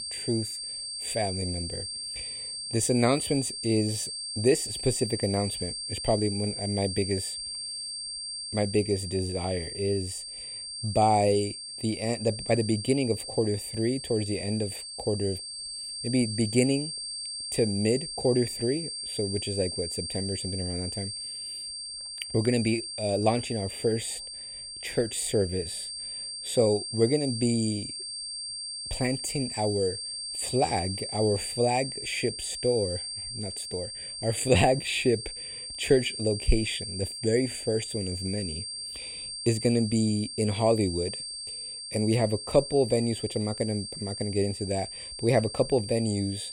truth family member. this announcement is, this specific announcement is probably one of my biggest, my biggest desire is by the end, by the beginning of quarter three, towards the end of quarter, maybe beginning to mid-quarter three, so which is like what september, something around that time, we're going to be uh, launching our first, Church service, so we're gonna be planting our flag, our flagship store, not store, our flagship church location, the very first one of many, is gonna be in Hollywood, and we have a couple of venues, which I'm not gonna, I'm not gonna get into that, but we have a couple of venues